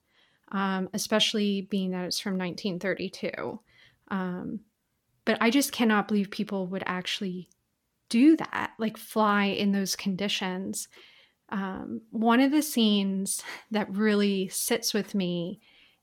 Um, especially being that it's from 1932 um, but i just cannot believe people would actually do that like fly in those conditions um, one of the scenes that really sits with me